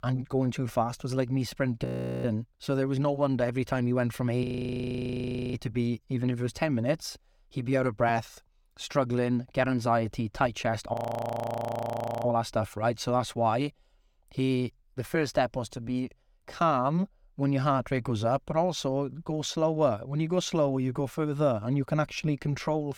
and going too fast was like me sprinting. So, there was no wonder every time he went from A to B, even if it was 10 minutes, he'd be out of breath, struggling, get anxiety, tight chest, all that stuff, right? So, that's why he, the first step was to be calm when your heart rate goes up, but also go slower. When you go slower, you go further and you can actually control